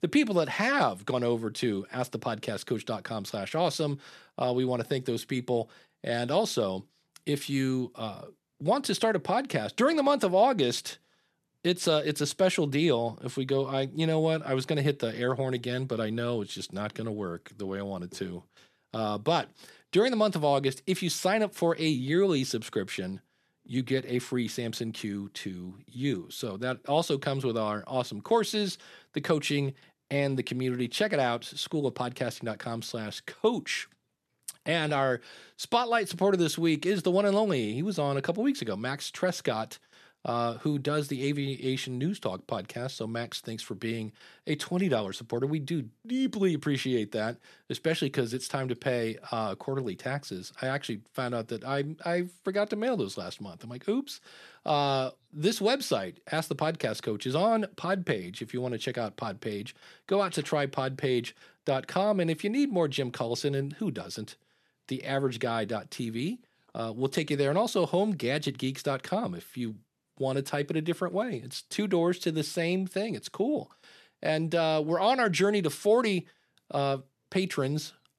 the people that have gone over to askthepodcastcoach.com slash awesome, uh, we want to thank those people. And also, if you, uh, want to start a podcast during the month of August, it's a, it's a special deal. If we go, I, you know what, I was going to hit the air horn again, but I know it's just not going to work the way I want it to. Uh, but during the month of August, if you sign up for a yearly subscription, you get a free Samson Q to you. So that also comes with our awesome courses, the coaching and the community. Check it out. School slash coach and our spotlight supporter this week is the one and only. He was on a couple weeks ago, Max Trescott, uh, who does the Aviation News Talk podcast. So, Max, thanks for being a $20 supporter. We do deeply appreciate that, especially because it's time to pay uh, quarterly taxes. I actually found out that I I forgot to mail those last month. I'm like, oops. Uh, this website, Ask the Podcast Coach, is on Podpage. If you want to check out Podpage, go out to trypodpage.com. And if you need more Jim Cullison, and who doesn't? The average guy.TV. Uh, We'll take you there. And also homegadgetgeeks.com if you want to type it a different way. It's two doors to the same thing. It's cool. And uh, we're on our journey to 40 uh, patrons.